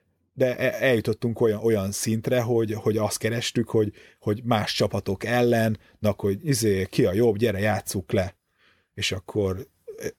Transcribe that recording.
de eljutottunk olyan, olyan szintre, hogy, hogy azt kerestük, hogy, hogy más csapatok ellen, hogy izé, ki a jobb, gyere, játsszuk le. És akkor